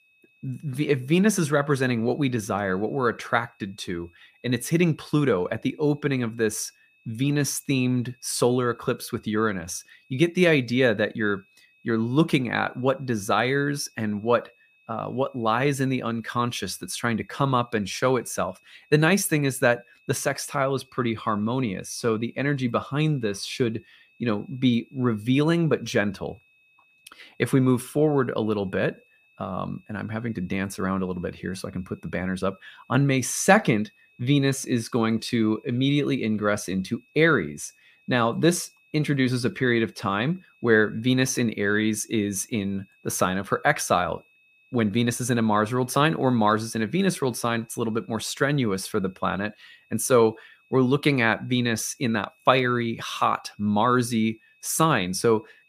if venus is representing what we desire what we're attracted to and it's hitting pluto at the opening of this venus themed solar eclipse with uranus you get the idea that you're you're looking at what desires and what uh, what lies in the unconscious that's trying to come up and show itself? The nice thing is that the sextile is pretty harmonious, so the energy behind this should, you know, be revealing but gentle. If we move forward a little bit, um, and I'm having to dance around a little bit here so I can put the banners up on May 2nd, Venus is going to immediately ingress into Aries. Now this introduces a period of time where Venus in Aries is in the sign of her exile. When Venus is in a Mars world sign or Mars is in a Venus world sign, it's a little bit more strenuous for the planet. And so we're looking at Venus in that fiery, hot, Marsy sign. So